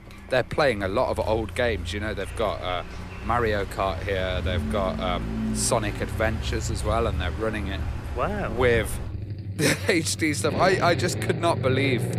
they're playing a lot of old games, you know they've got uh Mario Kart here, they've got um Sonic Adventures as well, and they're running it. Wow. With the HD stuff, I I just could not believe